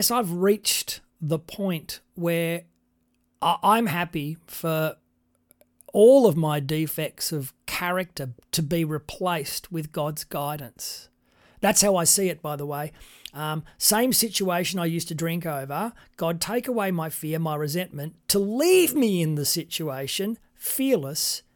i've reached the point where i'm happy for all of my defects of character to be replaced with god's guidance. That's how I see it, by the way. Um, same situation I used to drink over. God, take away my fear, my resentment, to leave me in the situation, fearless